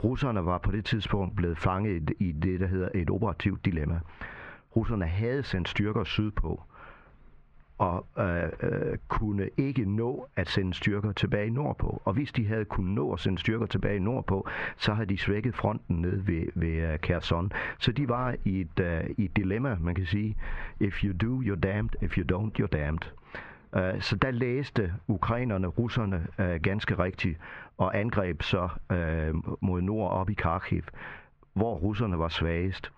russerne var på det tidspunkt blevet fanget i det, der hedder et operativt dilemma. Russerne havde sendt styrker sydpå og uh, uh, kunne ikke nå at sende styrker tilbage nordpå. Og hvis de havde kunnet nå at sende styrker tilbage nordpå, så havde de svækket fronten ned ved, ved uh, Kherson. Så de var i et, uh, i et dilemma, man kan sige. If you do, you're damned. If you don't, you're damned. Uh, så der læste ukrainerne, russerne, uh, ganske rigtigt, og angreb så uh, mod nord op i Kharkiv, hvor russerne var svagest.